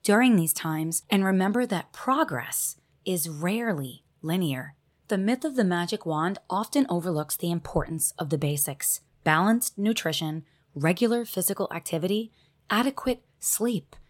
during these times and remember that progress is rarely linear. The myth of the magic wand often overlooks the importance of the basics, balanced nutrition, regular physical activity, adequate sleep,